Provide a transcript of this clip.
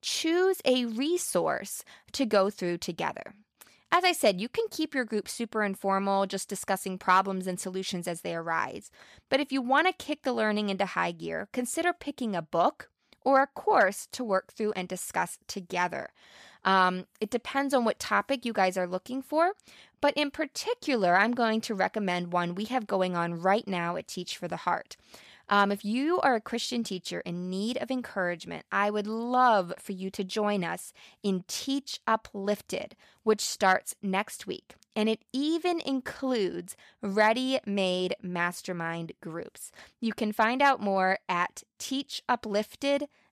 choose a resource to go through together. As I said, you can keep your group super informal, just discussing problems and solutions as they arise. But if you want to kick the learning into high gear, consider picking a book. Or a course to work through and discuss together. Um, it depends on what topic you guys are looking for, but in particular, I'm going to recommend one we have going on right now at Teach for the Heart. Um, if you are a Christian teacher in need of encouragement, I would love for you to join us in Teach Uplifted, which starts next week. And it even includes ready made mastermind groups. You can find out more at